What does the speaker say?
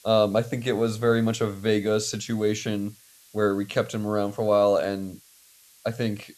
Um, I think it was very much a Vega situation where we kept him around for a while. And I think